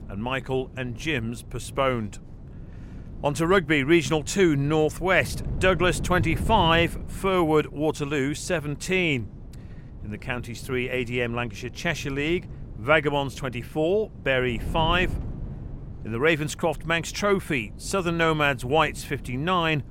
and michael and jim's postponed on to rugby regional 2 northwest douglas 25 firwood waterloo 17 in the counties 3 adm lancashire cheshire league vagabonds 24 Berry 5 in the ravenscroft manx trophy southern nomads whites 59